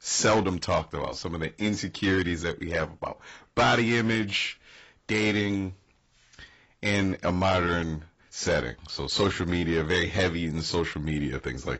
seldom talked about, some of the insecurities that we have about body image, dating, in a modern setting. So social media, very heavy in social media, things